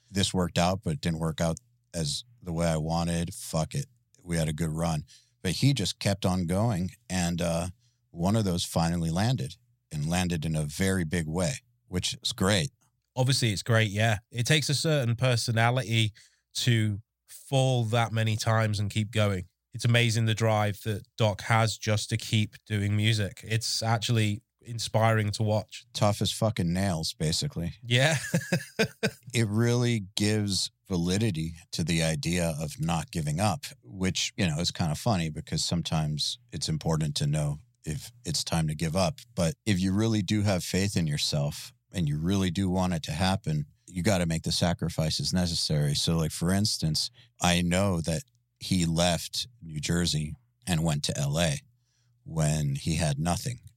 this worked out but it didn't work out as the way i wanted fuck it we had a good run but he just kept on going and uh one of those finally landed and landed in a very big way which is great obviously it's great yeah it takes a certain personality to fall that many times and keep going it's amazing the drive that doc has just to keep doing music it's actually inspiring to watch tough as fucking nails basically yeah it really gives validity to the idea of not giving up which you know is kind of funny because sometimes it's important to know if it's time to give up but if you really do have faith in yourself and you really do want it to happen you got to make the sacrifices necessary so like for instance i know that he left new jersey and went to la when he had nothing